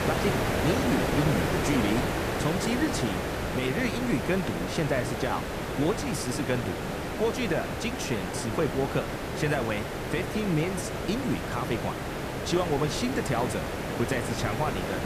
拉近你与英语的距离。从即日起，每日英语跟读现在是叫国际时事跟读。过去的精选词汇播客，现在为 Fifteen Minutes 英语咖啡馆。希望我们新的调整会再次强化你的